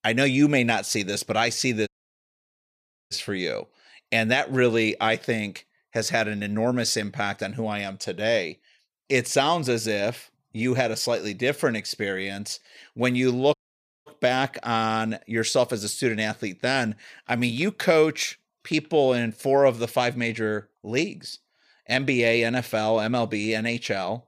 I know you may not see this, but I see this for you." And that really, I think has had an enormous impact on who I am today. It sounds as if you had a slightly different experience when you look back on yourself as a student athlete. Then, I mean, you coach people in four of the five major leagues NBA, NFL, MLB, NHL.